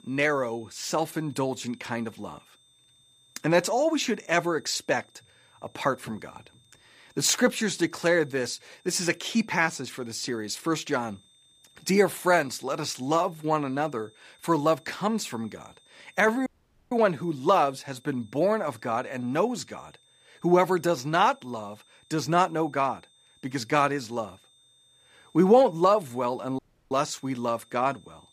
narrow, self indulgent kind of love. And that's all we should ever expect apart from God. The scriptures declare this. This is a key passage for this series. 1 John Dear friends, let us love one another, for love comes from God. Everyone who loves has been born of God and knows God. Whoever does not love does not know God, because God is love. We won't love well unless we love God well